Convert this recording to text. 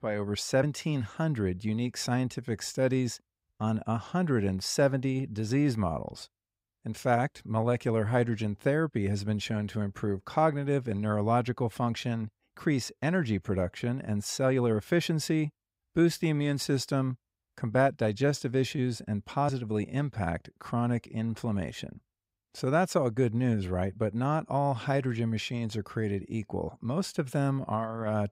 by over 1,700 unique scientific studies on 170 disease models. In fact, molecular hydrogen therapy has been shown to improve cognitive and neurological function, increase energy production and cellular efficiency, boost the immune system, combat digestive issues, and positively impact chronic inflammation. So that's all good news, right? But not all hydrogen machines are created equal. Most of them are uh,